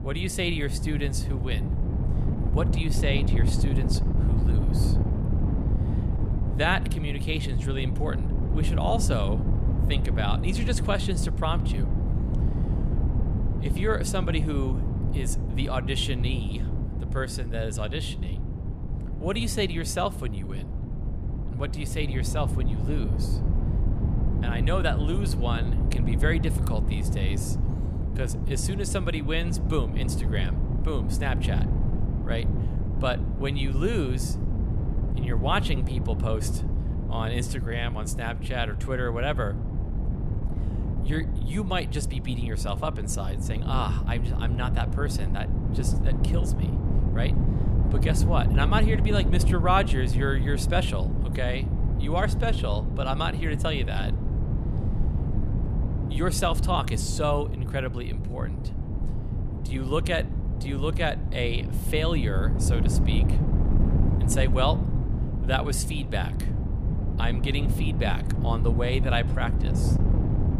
what do you say to your students who win and what do you say to your students who lose that communication is really important. We should also think about and these are just questions to prompt you. If you're somebody who is the auditionee, the person that is auditioning, what do you say to yourself when you win? And what do you say to yourself when you lose? And I know that lose one can be very difficult these days because as soon as somebody wins, boom, Instagram, boom, Snapchat, right? But when you lose, and you're watching people post on Instagram, on Snapchat, or Twitter, or whatever. You're you might just be beating yourself up inside, saying, "Ah, I'm just, I'm not that person." That just that kills me, right? But guess what? And I'm not here to be like Mister Rogers. You're you're special, okay? You are special, but I'm not here to tell you that. Your self talk is so incredibly important. Do you look at do you look at a failure, so to speak, and say, "Well"? That was feedback. I'm getting feedback on the way that I practice,